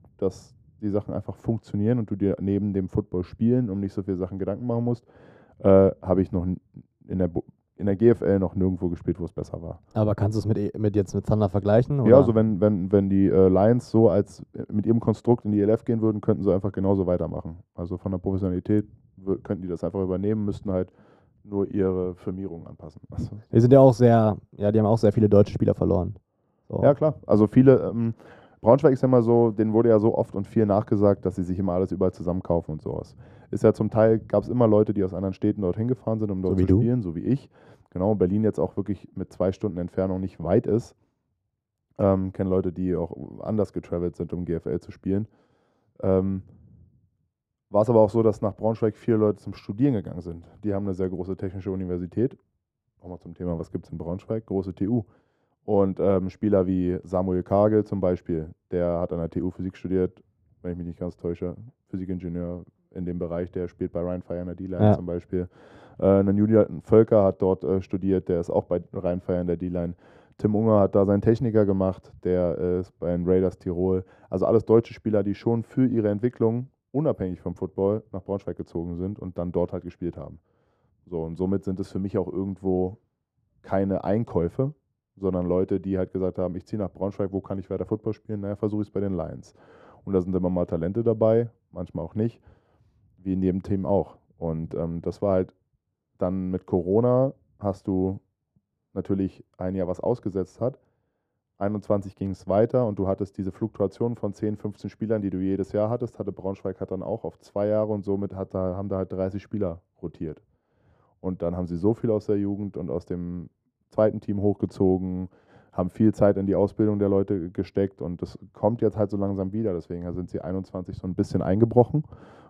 dass die Sachen einfach funktionieren und du dir neben dem Football spielen, um nicht so viele Sachen Gedanken machen musst, äh, habe ich noch in der, in der GFL noch nirgendwo gespielt, wo es besser war. Aber kannst du es mit mit jetzt mit Zander vergleichen? Ja, oder? also wenn, wenn wenn die Lions so als mit ihrem Konstrukt in die LF gehen würden, könnten sie einfach genauso weitermachen. Also von der Professionalität w- könnten die das einfach übernehmen, müssten halt nur ihre Firmierung anpassen. Also die sind ja auch sehr, ja, die haben auch sehr viele deutsche Spieler verloren. So. Ja, klar. Also viele, ähm, Braunschweig ist ja immer so, den wurde ja so oft und viel nachgesagt, dass sie sich immer alles überall zusammenkaufen und sowas. Ist ja zum Teil, gab es immer Leute, die aus anderen Städten dorthin gefahren sind, um dort so zu spielen, du? so wie ich. Genau, Berlin jetzt auch wirklich mit zwei Stunden Entfernung nicht weit ist. Ähm, kennen Leute, die auch anders getravelt sind, um GFL zu spielen. Ähm, war es aber auch so, dass nach Braunschweig vier Leute zum Studieren gegangen sind. Die haben eine sehr große technische Universität. Nochmal zum Thema: Was gibt es in Braunschweig? Große TU. Und ähm, Spieler wie Samuel Kagel zum Beispiel, der hat an der TU Physik studiert, wenn ich mich nicht ganz täusche. Physikingenieur in dem Bereich, der spielt bei Rheinfire in der D-Line ja. zum Beispiel. Äh, Julian Völker hat dort äh, studiert, der ist auch bei Rheinfeier in der D-Line. Tim Unger hat da seinen Techniker gemacht, der äh, ist bei den Raiders Tirol. Also alles deutsche Spieler, die schon für ihre Entwicklung. Unabhängig vom Football nach Braunschweig gezogen sind und dann dort halt gespielt haben. So und somit sind es für mich auch irgendwo keine Einkäufe, sondern Leute, die halt gesagt haben, ich ziehe nach Braunschweig, wo kann ich weiter Football spielen? Naja, versuche ich es bei den Lions. Und da sind immer mal Talente dabei, manchmal auch nicht, wie in jedem Team auch. Und ähm, das war halt dann mit Corona hast du natürlich ein Jahr, was ausgesetzt hat. 21 ging es weiter und du hattest diese Fluktuation von 10, 15 Spielern, die du jedes Jahr hattest. Hatte Braunschweig hat dann auch auf zwei Jahre und somit hat da, haben da halt 30 Spieler rotiert. Und dann haben sie so viel aus der Jugend und aus dem zweiten Team hochgezogen, haben viel Zeit in die Ausbildung der Leute gesteckt und das kommt jetzt halt so langsam wieder. Deswegen sind sie 21 so ein bisschen eingebrochen